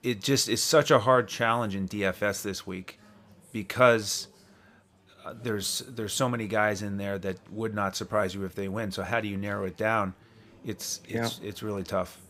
it just is such a hard challenge in dfs this week because there's there's so many guys in there that would not surprise you if they win so how do you narrow it down it's it's yeah. it's, it's really tough